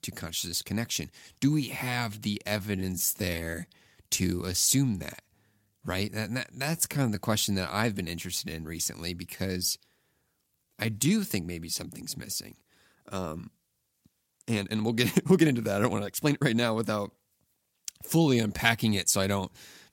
to consciousness connection? Do we have the evidence there to assume that, right? That, that, that's kind of the question that I've been interested in recently because I do think maybe something's missing. Um, and, and we'll, get, we'll get into that. I don't want to explain it right now without fully unpacking it so I don't